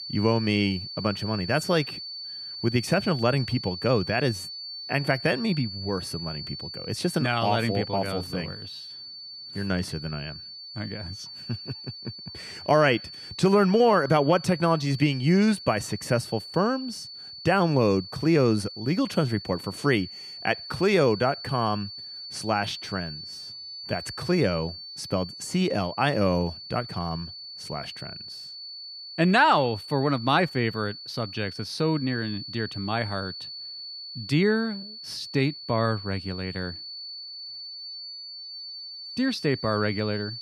you owe me a bunch of money. That's like, with the exception of letting people go, that is in fact that may be worse than letting people go. It's just an no, awful, letting people awful, go awful is thing. The worst. You're nicer than I am. I guess. All right. To learn more about what technology is being used by successful firms, download Clio's legal trends report for free at Cleo.com. Slash trends. That's Clio, spelled C L I O dot com slash trends. And now for one of my favorite subjects that's so near and dear to my heart, dear state bar regulator. Dear state bar regulator.